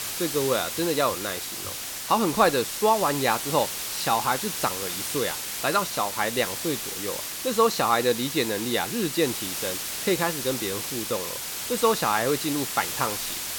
。所以各位啊，真的要有耐心哦。好，很快的，刷完牙之后，小孩就长了一岁啊。来到小孩两岁左右啊，这时候小孩的理解能力啊日渐提升，可以开始跟别人互动了。这时候小孩会进入反抗期